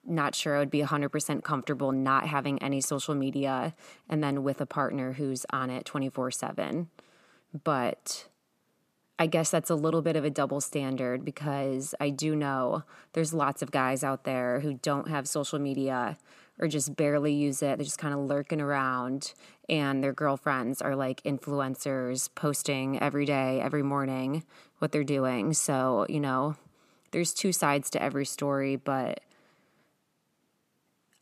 not sure i would be 100% comfortable not having any social media and then with a partner who's on it 24-7 but i guess that's a little bit of a double standard because i do know there's lots of guys out there who don't have social media or just barely use it they're just kind of lurking around and their girlfriends are like influencers posting every day every morning what they're doing so you know there's two sides to every story, but